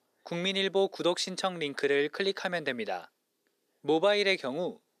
국민일보 구독신청 링크를 클릭하면 됩니다. 모바일의 경우